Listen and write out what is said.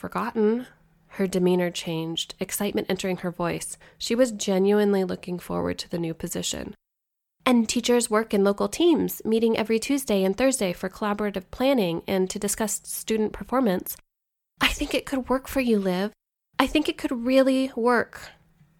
Her demeanor changed, excitement entering her voice. She was genuinely looking forward to the new position. And teachers work in local teams, meeting every Tuesday and Thursday for collaborative planning and to discuss student performance. I think it could work for you, Liv. I think it could really work.